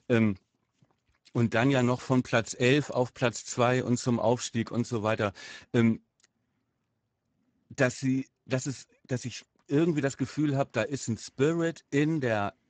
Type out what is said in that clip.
und dann ja noch von platz 11 auf platz 2 und zum aufstieg und so weiter ähm, dass sie dass es, dass ich irgendwie das gefühl habe da ist ein spirit in der